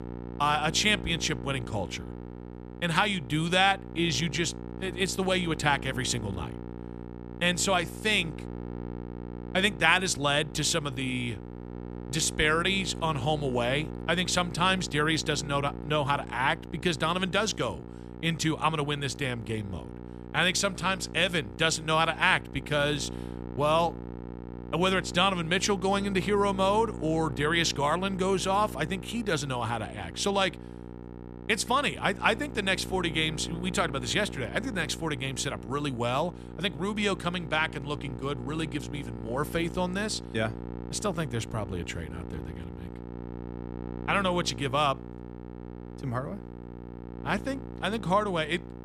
a championship winning culture. And how you do that is you just it's the way you attack every single night. And so I think I think that has led to some of the disparities on home away. I think sometimes Darius doesn't know to, know how to act because Donovan does go into I'm going to win this damn game mode. I think sometimes Evan doesn't know how to act because, well, whether it's Donovan Mitchell going into hero mode or Darius Garland goes off, I think he doesn't know how to act. So, like, it's funny. I, I think the next 40 games, we talked about this yesterday. I think the next 40 games set up really well. I think Rubio coming back and looking good really gives me even more faith on this. Yeah. I still think there's probably a trade out there they got to make. I don't know what you give up. Tim Hardaway? I think I think Hardaway a